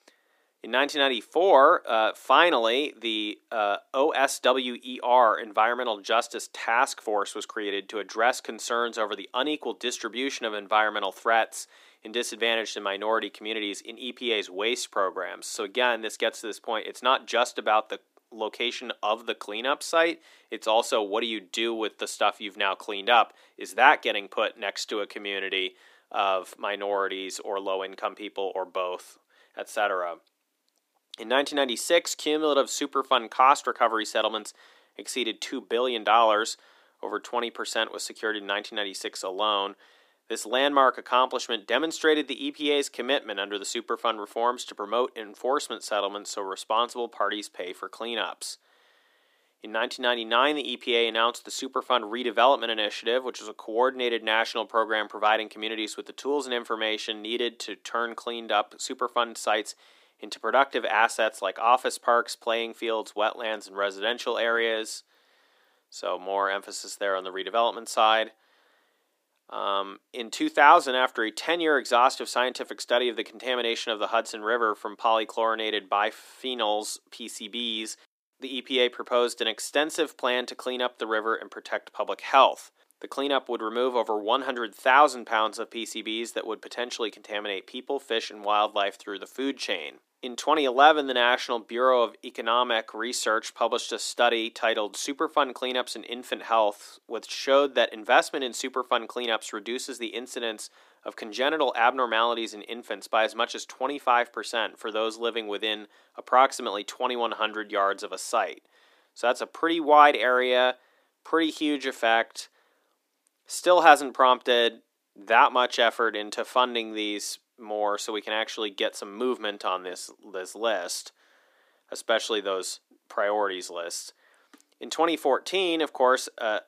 uh, finally, the uh, OSWER, Environmental Justice Task Force, was created to address concerns over the unequal distribution of environmental threats and disadvantaged in minority communities in epa's waste programs so again this gets to this point it's not just about the location of the cleanup site it's also what do you do with the stuff you've now cleaned up is that getting put next to a community of minorities or low income people or both etc in 1996 cumulative superfund cost recovery settlements exceeded $2 billion over 20% was secured in 1996 alone this landmark accomplishment demonstrated the EPA's commitment under the Superfund reforms to promote enforcement settlements so responsible parties pay for cleanups. In 1999, the EPA announced the Superfund Redevelopment Initiative, which is a coordinated national program providing communities with the tools and information needed to turn cleaned up Superfund sites into productive assets like office parks, playing fields, wetlands, and residential areas. So, more emphasis there on the redevelopment side. Um, in 2000, after a 10 year exhaustive scientific study of the contamination of the Hudson River from polychlorinated biphenyls, PCBs, the EPA proposed an extensive plan to clean up the river and protect public health. The cleanup would remove over 100,000 pounds of PCBs that would potentially contaminate people, fish, and wildlife through the food chain. In 2011, the National Bureau of Economic Research published a study titled Superfund Cleanups and in Infant Health, which showed that investment in Superfund cleanups reduces the incidence of congenital abnormalities in infants by as much as 25% for those living within approximately 2,100 yards of a site. So that's a pretty wide area, pretty huge effect, still hasn't prompted that much effort into funding these. More so, we can actually get some movement on this, this list, especially those priorities lists. In 2014, of course, a,